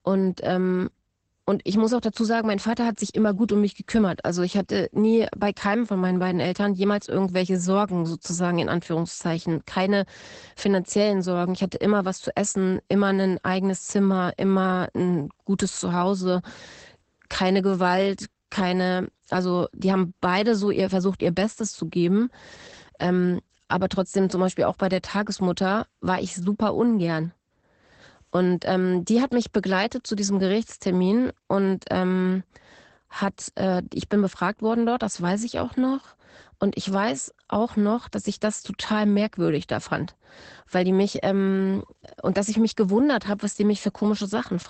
Und. Ähm, und ich muss auch dazu sagen, mein Vater hat sich immer gut um mich gekümmert. Also ich hatte nie bei keinem von meinen beiden Eltern jemals irgendwelche Sorgen, sozusagen in Anführungszeichen. Keine finanziellen Sorgen. Ich hatte immer was zu essen, immer ein eigenes Zimmer, immer ein gutes Zuhause, keine Gewalt, keine, also die haben beide so ihr versucht, ihr Bestes zu geben. Aber trotzdem, zum Beispiel auch bei der Tagesmutter, war ich super ungern. Und ähm, die hat mich begleitet zu diesem Gerichtstermin und ähm, hat, äh, ich bin befragt worden dort, das weiß ich auch noch. Und ich weiß auch noch, dass ich das total merkwürdig da fand. Weil die mich ähm, und dass ich mich gewundert habe, was die mich für komische Sachen